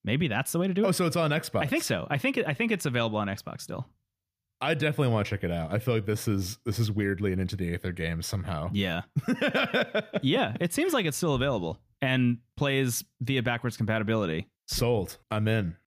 maybe that's the way to do oh, it. Oh, so it's on Xbox? I think so. I think it, I think it's available on Xbox still. I definitely want to check it out. I feel like this is this is weirdly an Into the Aether game somehow. Yeah, yeah, it seems like it's still available and plays via backwards compatibility sold i'm in